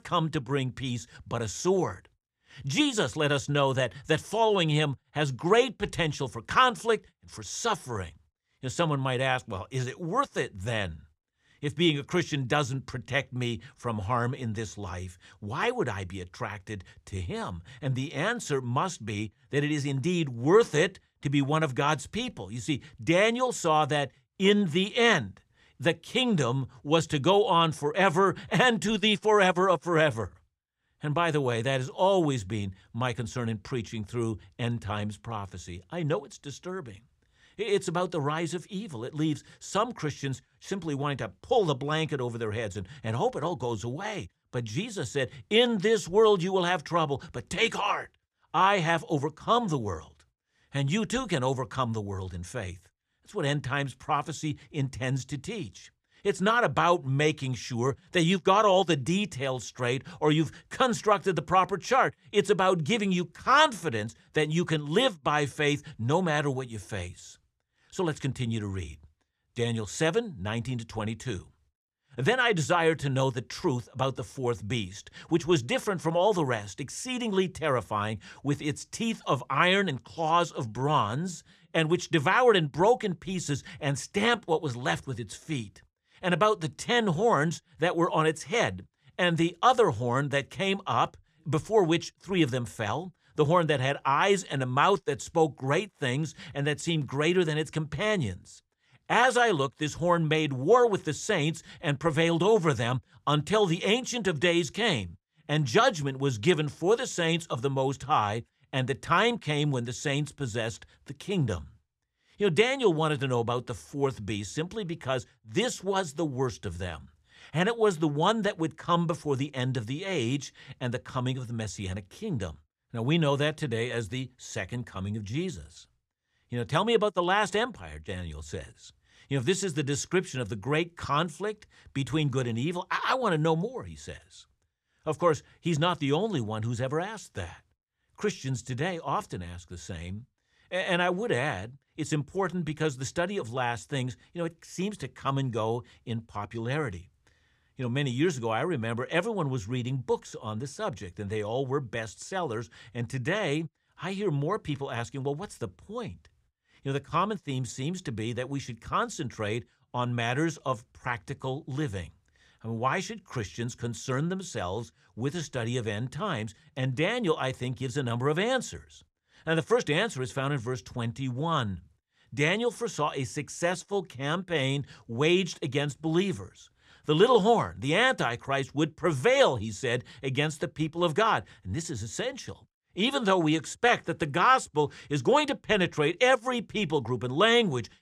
come to bring peace but a sword Jesus let us know that that following him has great potential for conflict and for suffering. And you know, someone might ask, well, is it worth it then? If being a Christian doesn't protect me from harm in this life, why would I be attracted to him? And the answer must be that it is indeed worth it to be one of God's people. You see, Daniel saw that in the end the kingdom was to go on forever and to the forever of forever. And by the way, that has always been my concern in preaching through end times prophecy. I know it's disturbing. It's about the rise of evil. It leaves some Christians simply wanting to pull the blanket over their heads and, and hope it all goes away. But Jesus said, In this world you will have trouble, but take heart. I have overcome the world. And you too can overcome the world in faith. That's what end times prophecy intends to teach. It's not about making sure that you've got all the details straight or you've constructed the proper chart. It's about giving you confidence that you can live by faith no matter what you face. So let's continue to read. Daniel 7, 19 to 22. Then I desired to know the truth about the fourth beast, which was different from all the rest, exceedingly terrifying, with its teeth of iron and claws of bronze, and which devoured and broke in pieces and stamped what was left with its feet. And about the ten horns that were on its head, and the other horn that came up, before which three of them fell, the horn that had eyes and a mouth that spoke great things, and that seemed greater than its companions. As I looked, this horn made war with the saints and prevailed over them, until the Ancient of Days came, and judgment was given for the saints of the Most High, and the time came when the saints possessed the kingdom. You know, Daniel wanted to know about the fourth beast simply because this was the worst of them. And it was the one that would come before the end of the age and the coming of the Messianic kingdom. Now, we know that today as the second coming of Jesus. You know, tell me about the last empire, Daniel says. You know, if this is the description of the great conflict between good and evil, I, I want to know more, he says. Of course, he's not the only one who's ever asked that. Christians today often ask the same. And I would add, it's important because the study of last things, you know, it seems to come and go in popularity. You know, many years ago, I remember everyone was reading books on the subject and they all were bestsellers. And today, I hear more people asking, well, what's the point? You know, the common theme seems to be that we should concentrate on matters of practical living. I mean, why should Christians concern themselves with the study of end times? And Daniel, I think, gives a number of answers. And the first answer is found in verse 21. Daniel foresaw a successful campaign waged against believers. The little horn, the Antichrist, would prevail, he said, against the people of God. And this is essential. Even though we expect that the gospel is going to penetrate every people group and language